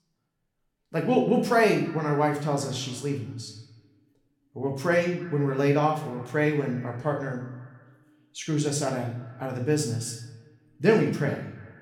Like we'll, we'll pray when our wife tells us she's leaving us. Or we'll pray when we're laid off, or we'll pray when our partner screws us out of, out of the business. Then we pray.